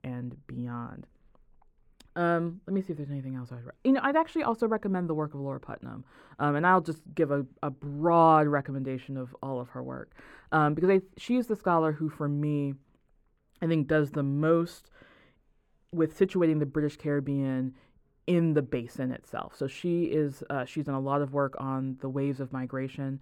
and beyond. Um, let me see if there's anything else. I You know, I'd actually also recommend the work of Laura Putnam, um, and I'll just give a, a broad recommendation of all of her work um, because she is the scholar who, for me, I think does the most with situating the British Caribbean in the basin itself so she is, uh, she's done a lot of work on the waves of migration